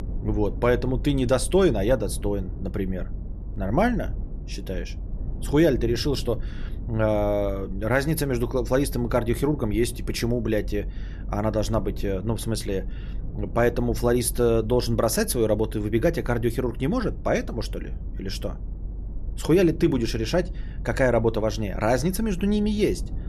Вот, поэтому ты недостоин, а я достоин, например. Нормально считаешь? Схуяль, ты решил, что разница между флористом и кардиохирургом есть, и почему, блядь, она должна быть, ну, в смысле, поэтому флорист должен бросать свою работу и выбегать, а кардиохирург не может, поэтому, что ли, или что? Схуя ли ты будешь решать, какая работа важнее? Разница между ними есть,